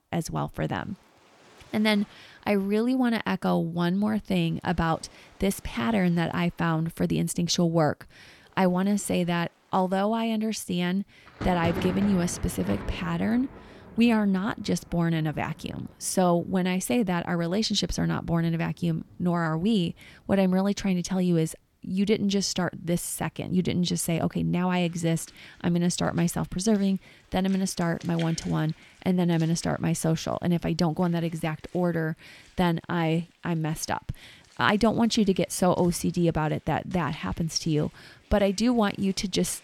as well for them. And then I really want to echo one more thing about this pattern that I found for the instinctual work. I want to say that although I understand that I've given you a specific pattern, we are not just born in a vacuum. So when I say that our relationships are not born in a vacuum, nor are we, what I'm really trying to tell you is. You didn't just start this second. You didn't just say, "Okay, now I exist. I'm going to start my self-preserving, then I'm going to start my one-to-one, and then I'm going to start my social." And if I don't go in that exact order, then I I messed up. I don't want you to get so OCD about it that that happens to you, but I do want you to just